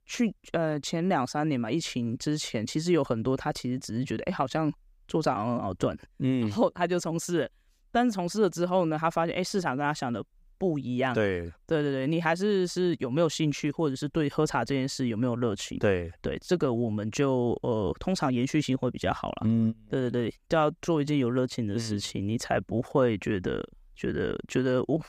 去呃前两三年嘛，疫情之前，其实有很多他其实只是觉得，哎，好像做茶很好赚，嗯，然后他就从事了，但是从事了之后呢，他发现，哎，市场跟他想的。不一样，对对对,对你还是是有没有兴趣，或者是对喝茶这件事有没有热情？对对，这个我们就呃，通常延续性会比较好啦。嗯，对对对，要做一件有热情的事情，你才不会觉得觉得觉得无